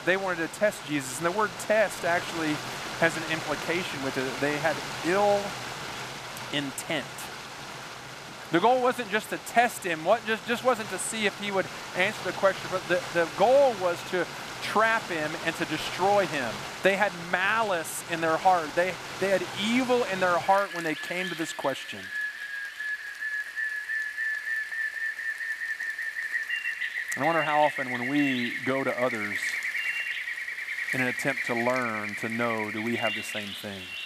they wanted to test Jesus. And the word test actually has an implication with it. They had ill intent. The goal wasn't just to test him, what just wasn't to see if he would answer the question. But the goal was to trap him and to destroy him. They had malice in their heart. They had evil in their heart when they came to this question. I wonder how often, when we go to others in an attempt to learn to know, do we have the same thing?